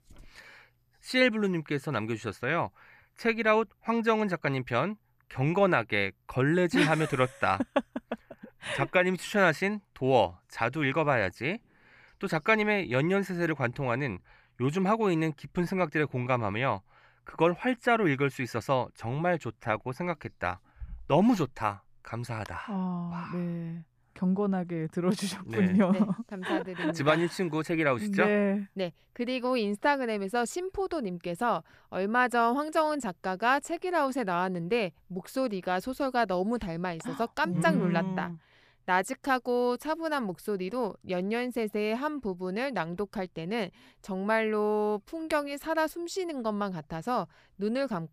CL 블루님께서 남겨주셨어요. 책이라웃 황정은 작가님 편, 경건하게 걸레질 하며 들었다. 작가님 추천하신 도어, 자두 읽어봐야지. 또 작가님의 연년세세를 관통하는 요즘 하고 있는 깊은 생각들에 공감하며 그걸 활자로 읽을 수 있어서 정말 좋다고 생각했다. 너무 좋다. 감사하다. 아, 어, 네. 경건하게 들어주셨군요. 네, 네 감사드립니다. 집안일 친구 책일아웃이죠? 네, 네. 그리고 인스타그램에서 심포도님께서 얼마 전 황정은 작가가 책일아웃에 나왔는데 목소리가 소설과 너무 닮아 있어서 깜짝 놀랐다. 나직하고 차분한 목소리로 연연세세의한 부분을 낭독할 때는 정말로 풍경이 살아 숨쉬는 것만 같아서 눈을